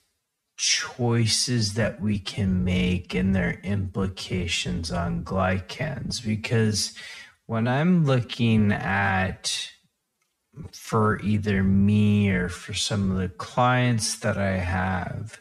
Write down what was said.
choices that we can make and their implications on glycans because when i'm looking at for either me or for some of the clients that i have